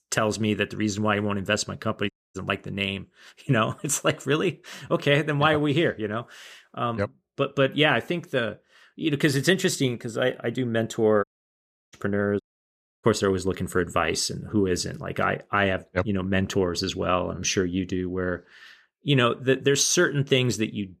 tells me that the reason why he won't invest in my company doesn't like the name. You know, it's like, really? Okay, then why yeah. are we here? You know? Um, yep. But, but yeah, I think the, you know because it's interesting because I, I do mentor entrepreneurs course they're always looking for advice and who isn't like i i have yep. you know mentors as well and i'm sure you do where you know the, there's certain things that you